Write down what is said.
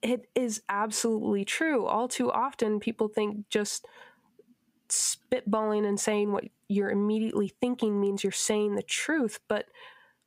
it is absolutely true. All too often, people think just spitballing and saying what you're immediately thinking means you're saying the truth. But